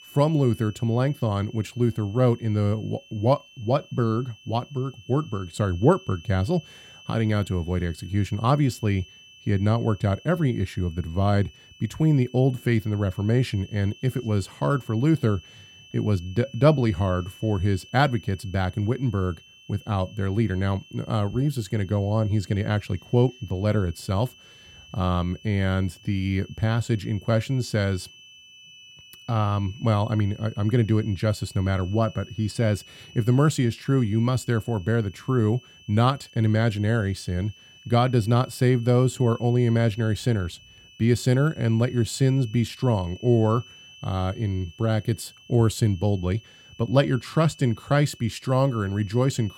from Luther to Melanchthon, which Luther wrote in the w- w- Wartburg Castle, hiding out to avoid execution. Obviously, he had not worked out every issue of the divide between the Old Faith and the Reformation, and if it was hard for Luther, it was d- doubly hard for his advocates back in Wittenberg without their leader. Now, uh, Reeves is going to go on. He's going to actually quote the letter itself. Um, and the passage in question says, um, Well, I mean, I, I'm going to do it in justice no matter what, but he says, If the mercy is true, you must therefore bear the true, not an imaginary sin. God does not save those who are only imaginary sinners. Be a sinner and let your sins be strong, or, uh, in brackets, or sin boldly, but let your trust in Christ be stronger and rejoice in